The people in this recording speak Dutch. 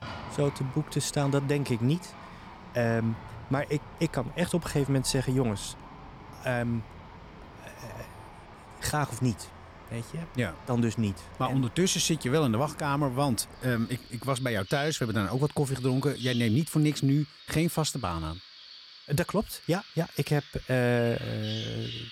zo te boek te staan. Dat denk ik niet. Um, maar ik, ik kan echt op een gegeven moment zeggen: jongens, um, uh, graag of niet. Weet je, ja. dan dus niet. Maar en... ondertussen zit je wel in de wachtkamer. Want um, ik, ik was bij jou thuis. We hebben daar ook wat koffie gedronken. Jij neemt niet voor niks nu geen vaste baan aan. Dat klopt, ja. ja. Ik heb